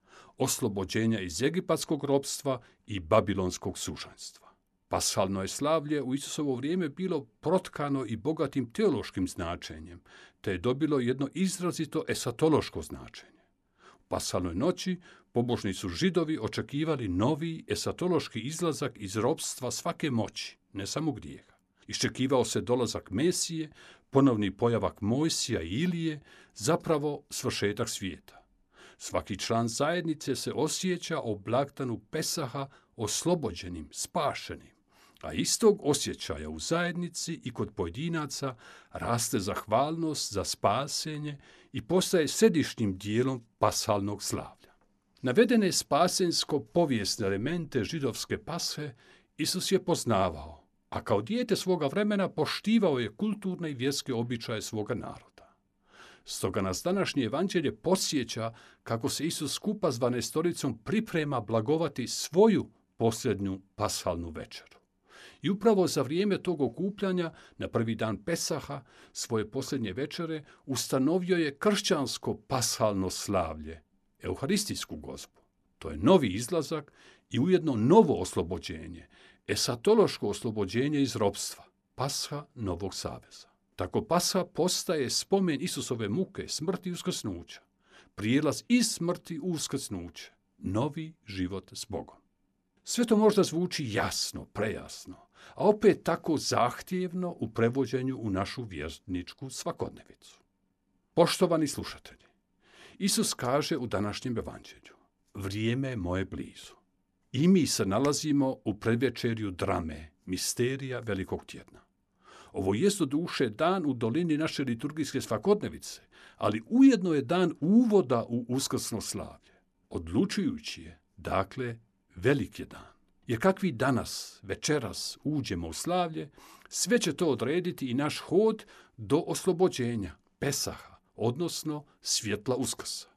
Oslobođenja iz egipatskog robstva i babilonskog sužanstva. Pasalno je slavlje u Isusovo vrijeme bilo protkano i bogatim teološkim značenjem, te je dobilo jedno izrazito esatološko značenje. U pasalnoj noći pobožni su židovi očekivali novi esatološki izlazak iz robstva svake moći, ne samo grijeha. Iščekivao se dolazak Mesije, ponovni pojavak Mojsija i Ilije, zapravo svršetak svijeta. Svaki član zajednice se osjeća o blagdanu Pesaha oslobođenim, spašenim a istog osjećaja u zajednici i kod pojedinaca raste zahvalnost za spasenje i postaje središnjim dijelom pasalnog slavlja. Navedene spasensko povijesne elemente židovske pase Isus je poznavao, a kao dijete svoga vremena poštivao je kulturne i vjerske običaje svoga naroda. Stoga nas današnji evanđelje posjeća kako se Isus skupa s storicom priprema blagovati svoju posljednju pasalnu večeru. I upravo za vrijeme tog okupljanja, na prvi dan Pesaha, svoje posljednje večere, ustanovio je kršćansko pashalno slavlje, euharistijsku gospu. To je novi izlazak i ujedno novo oslobođenje, esatološko oslobođenje iz robstva, Pasha Novog Saveza. Tako Pasha postaje spomen Isusove muke, smrti i uskrsnuća, prijelaz iz smrti u uskrsnuće, novi život s Bogom. Sve to možda zvuči jasno, prejasno, a opet tako zahtjevno u prevođenju u našu vjerničku svakodnevicu. Poštovani slušatelji, Isus kaže u današnjem evanđelju, vrijeme moje blizu. I mi se nalazimo u predvečerju drame, misterija velikog tjedna. Ovo jesu duše dan u dolini naše liturgijske svakodnevice, ali ujedno je dan uvoda u uskrsno slavlje, odlučujući je, dakle, Veliki je dan, jer kakvi danas, večeras, uđemo u slavlje, sve će to odrediti i naš hod do oslobođenja, pesaha, odnosno svjetla uskrsa.